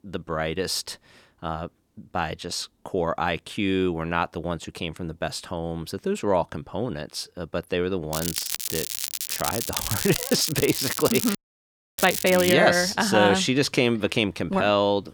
the brightest uh, by just core IQ. Were not the ones who came from the best homes. That those were all components, uh, but they were the ones that tried the hardest. basically, mm-hmm. despite failure. Yes. Uh-huh. So she just came, became compelled,